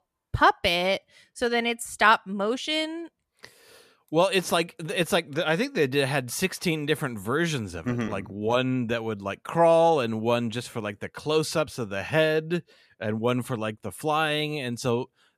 puppet. So then it's stop motion. Well, it's like it's like the, I think they did, had sixteen different versions of it. Mm-hmm. Like one that would like crawl, and one just for like the close-ups of the head, and one for like the flying. And so